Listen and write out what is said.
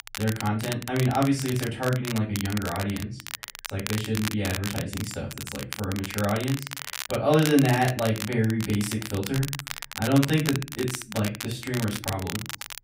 their content. I mean, obviously, if they're targeting like a younger audience, it's like they shouldn't be advertising stuff that's like for a mature audience. But other than that, like very basic filter, I don't think that it's like the streamer's problem,